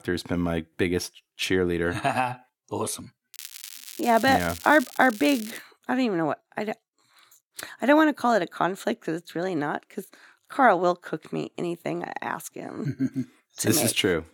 has been my biggest cheerleader. awesome yeah but yeah. our our big i don't even know what i don't, I don't want to call it a conflict because it's really not because carl will cook me anything i ask him to this make. is true